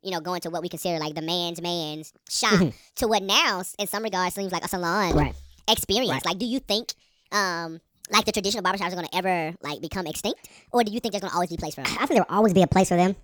you know going to what we consider like the man's man's shop mm-hmm. to what now in some regards seems like a salon right. experience right. like do you think um, like the traditional barbershops are gonna ever like become extinct, or do you think there's gonna always be place for them? I think there will always be a place for them.